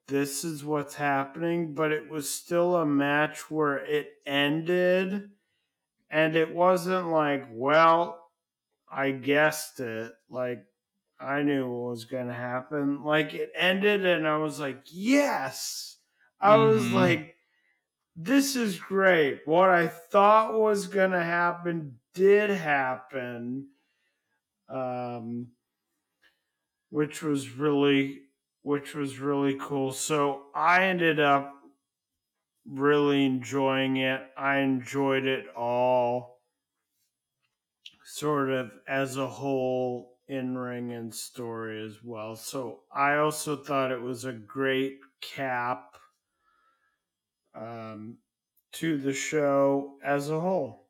this is what's happening. But it was still a match where it ended. And it wasn't like, well, I guessed it. Like, I knew what was going to happen. Like, it ended, and I was like, yes. I -hmm. was like, this is great. What I thought was going to happen did happen, um, which was really, which was really cool. So, I ended up really enjoying it. I enjoyed it all sort of as a whole in ring and story as well. So, I also thought it was a great cap um, to the show as a whole.